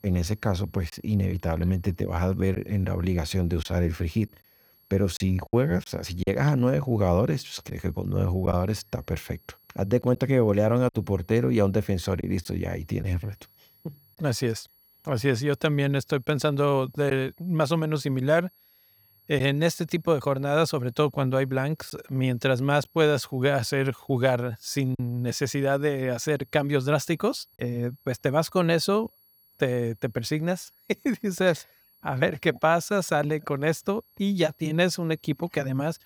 en ese caso, pues inevitablemente te vas a ver en la obligación de usar el free hit. Pero si juegas, o sea, si llegas a nueve jugadores, pues crees que con nueve jugadores está perfecto haz de cuenta que volaron a tu portero y a un defensor y listo, ya ahí tienes el reto. Así es, así es. Yo también estoy pensando de más o menos similar en este tipo de jornadas, sobre todo cuando hay blanks. Mientras más puedas jugar, hacer jugar sin necesidad de hacer cambios drásticos, eh, pues te vas con eso, te, te persignas y dices, a ver qué pasa, sale con esto y ya tienes un equipo que además,